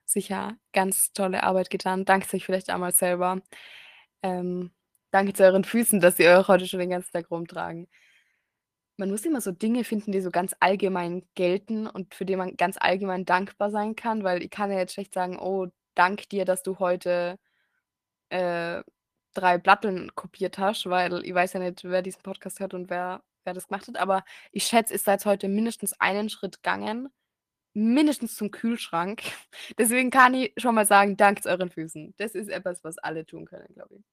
sicher ganz tolle Arbeit getan. Danke euch vielleicht einmal selber. Ähm, danke zu euren Füßen, dass ihr euch heute schon den ganzen Tag rumtragen. Man muss immer so Dinge finden, die so ganz allgemein gelten und für die man ganz allgemein dankbar sein kann, weil ich kann ja jetzt schlecht sagen, oh Dank dir, dass du heute äh, drei Blatteln kopiert hast, weil ich weiß ja nicht, wer diesen Podcast hört und wer, wer das gemacht hat, aber ich schätze, es seit heute mindestens einen Schritt gegangen, mindestens zum Kühlschrank. Deswegen kann ich schon mal sagen: Dank euren Füßen. Das ist etwas, was alle tun können, glaube ich.